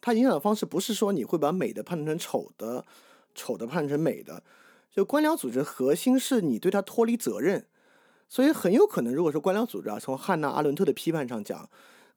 它影响的方式不是说你会把美的判断成丑的，丑的判断成美的，就官僚组织核心是你对它脱离责任。所以很有可能，如果说官僚组织啊，从汉娜·阿伦特的批判上讲，